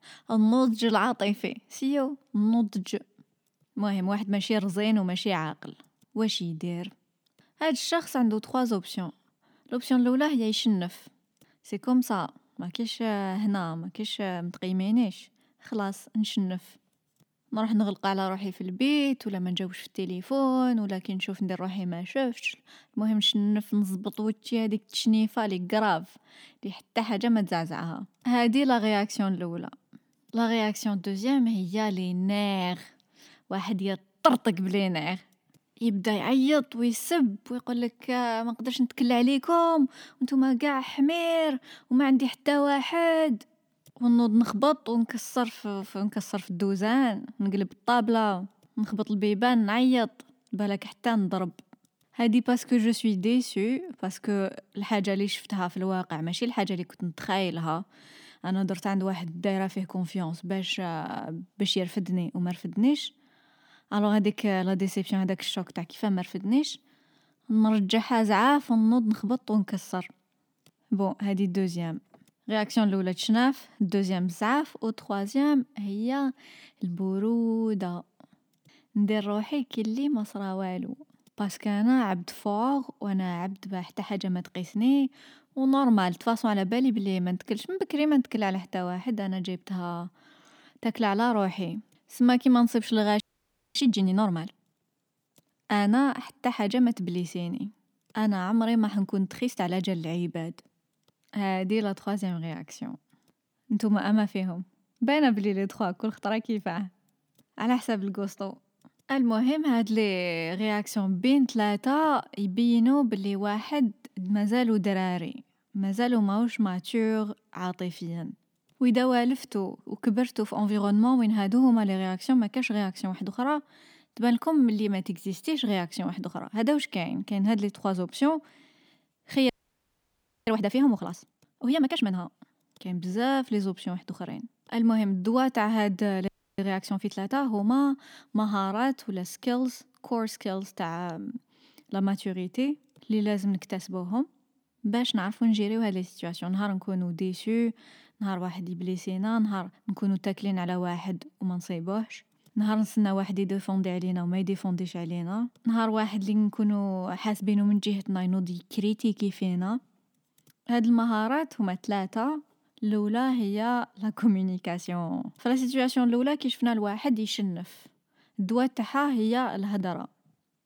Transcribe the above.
النضج العاطفي سيو النضج المهم واحد ماشي رزين وماشي عاقل واش يدير هاد الشخص عنده 3 اوبسيون الاوبسيون الاولى هي يشنف سي كوم سا ما كيش هنا ما كاش متقيمينيش خلاص نشنف نروح نغلق على روحي في البيت ولا ما نجاوبش في التليفون ولا كي نشوف ندير روحي ما شفتش المهم شنف نزبط وجهي هذيك التشنيفه لي كراف لي حتى حاجه ما تزعزعها هذه لا رياكسيون الاولى لا رياكسيون دوزيام هي لي ناغ. واحد يطرطق بلي ناغ. يبدا يعيط ويسب ويقول لك ما نقدرش نتكل عليكم وانتو ما قاع حمير وما عندي حتى واحد ونوض نخبط ونكسر في في الدوزان نقلب الطابله نخبط البيبان نعيط بالك حتى نضرب هادي باسكو جو سوي ديسو باسكو الحاجه اللي شفتها في الواقع ماشي الحاجه اللي كنت نتخيلها انا درت عند واحد دايره فيه كونفيونس باش باش يرفدني وما رفدنيش الوغ هذيك لا ديسيبيون هذاك الشوك تاع كيفاه ما رفدنيش نرجعها زعاف ونوض نخبط ونكسر بون هادي دوزيام رياكسيون الاولى تشناف الدوزيام زعف و هي البروده ندير روحي كي اللي ما صرا والو انا عبد فوغ وانا عبد با حتى حاجه ما تقيسني نورمال على بالي بلي ما نتكلش من بكري ما نتكل على حتى واحد انا جيبتها تاكل على روحي سما كي ما نصيبش الغاشي تجيني نورمال انا حتى حاجه ما تبليسيني انا عمري ما حنكون تخيست على جال العباد هادي لا تخوازيام غياكسيون نتوما أما فيهم باينة بلي لي كل خطرة كيفاه على حساب الكوستو المهم هاد لي غياكسيون بين ثلاثة يبينو بلي واحد مازالو دراري مازالو ماهوش ماتور عاطفيا وإذا والفتو وكبرتو في انفيرونمون وين هادو هما لي غياكسيون مكاش غياكسيون واحدة أخرى تبانلكم بلي ما تكزيستيش غياكسيون واحدة أخرى هذا واش كاين كاين هاد لي تخوا زوبسيون خير وحدة فيهم وخلاص وهي ما كاش منها كاين بزاف لي زوبسيون واحد المهم الدوا تاع هاد لي في ثلاثه هما مهارات ولا سكيلز كور سكيلز تاع لا ماتوريتي اللي لازم نكتسبوهم باش نعرفو نجيريو هاد لي سيتوياسيون نهار نكونو ديسو نهار واحد يبليسينا نهار نكونو تاكلين على واحد وما نصيبوهش نهار نسنا واحد يديفوندي علينا وما يديفونديش علينا نهار واحد اللي نكونو حاسبينو من جهتنا ينوض يكريتيكي فينا هاد المهارات هما ثلاثه الاولى هي لا كومونيكاسيون فلا الاولى كي شفنا الواحد يشنف الدوا تاعها هي الهدرة